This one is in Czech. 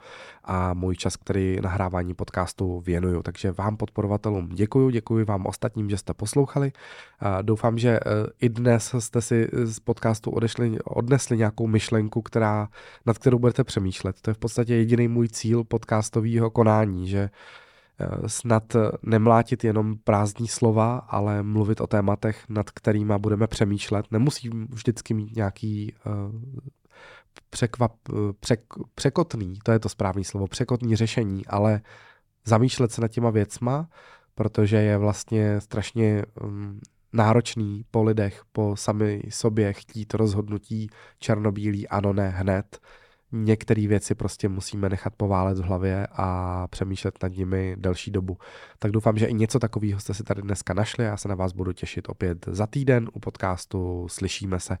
a můj čas, který nahrávání podcastu věnuju. Takže vám podporovatelům děkuji. Děkuji vám ostatním, že jste poslouchali. Doufám, že i dnes jste si z podcastu odešli, odnesli nějakou myšlenku, která, nad kterou budete přemýšlet. To je v podstatě jediný můj cíl podcastového konání že snad nemlátit jenom prázdní slova, ale mluvit o tématech, nad kterými budeme přemýšlet. Nemusím vždycky mít nějaký překvap, přek, překotný, to je to správné slovo překotní řešení, ale zamýšlet se nad těma věcma protože je vlastně strašně náročný po lidech, po sami sobě chtít rozhodnutí černobílý ano ne hned. Některé věci prostě musíme nechat poválet v hlavě a přemýšlet nad nimi delší dobu. Tak doufám, že i něco takového jste si tady dneska našli já se na vás budu těšit opět za týden u podcastu Slyšíme se.